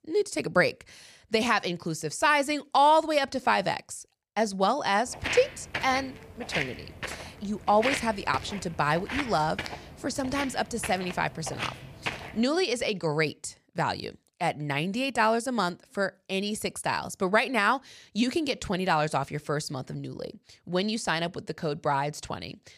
need to take a break. They have inclusive sizing all the way up to 5X. As well as petite and maternity. You always have the option to buy what you love for sometimes up to 75% off. Newly is a great value. At $98 a month for any six styles. But right now, you can get $20 off your first month of newly when you sign up with the code BRIDES20.